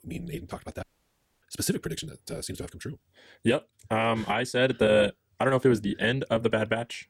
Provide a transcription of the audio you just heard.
me and Aiden talked about that specific prediction that, uh, seems to have come true. Yep. Um, I said at the, I don't know if it was the end of the bad batch